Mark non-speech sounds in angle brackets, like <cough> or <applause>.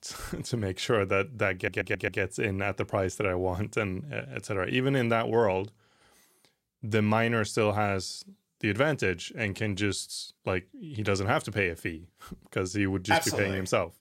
<laughs> to make sure that that gets in at the price that I want and etc even in that world the miner still has the advantage and can just like, he doesn't have to pay a fee because <laughs> he would just Absolutely. be paying himself.